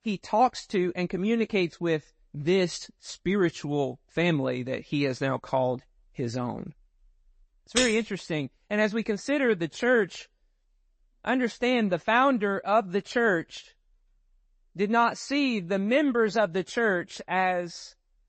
he talks to and communicates with this spiritual family that he has now called his own? It's very interesting. And as we consider the church. Understand the founder of the church did not see the members of the church as